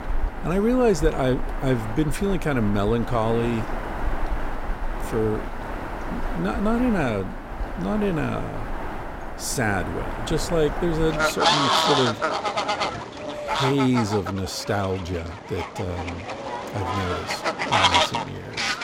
and i realized that i I've, I've been feeling kind of melancholy for not not in a not in a Sad way, just like there's a certain sort of haze of nostalgia that um, I've noticed in recent years.